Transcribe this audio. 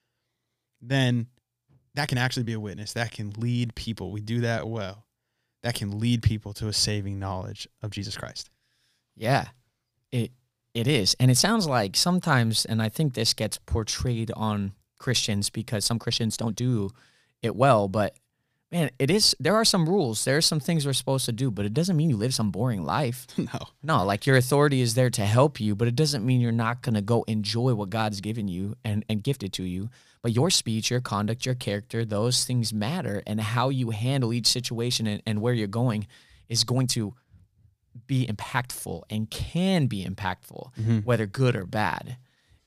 Then that can actually be a witness. That can lead people. We do that well. That can lead people to a saving knowledge of Jesus Christ. Yeah. It It is. And it sounds like sometimes, and I think this gets portrayed on Christians because some Christians don't do it well. But man, it is, there are some rules, there are some things we're supposed to do, but it doesn't mean you live some boring life. No. No, like your authority is there to help you, but it doesn't mean you're not going to go enjoy what God's given you and, and gifted to you. But your speech, your conduct, your character, those things matter. And how you handle each situation and, and where you're going is going to be impactful and can be impactful mm-hmm. whether good or bad